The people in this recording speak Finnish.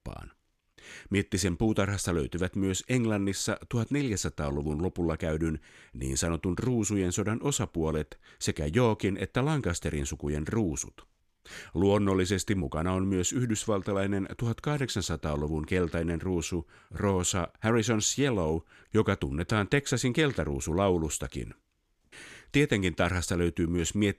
Mittisen puutarhassa löytyvät myös Englannissa 1400-luvun lopulla käydyn niin sanotun ruusujen sodan osapuolet sekä Jookin että Lancasterin sukujen ruusut. Luonnollisesti mukana on myös yhdysvaltalainen 1800-luvun keltainen ruusu Rosa Harrison's Yellow, joka tunnetaan Teksasin keltaruusulaulustakin. Tietenkin tarhasta löytyy myös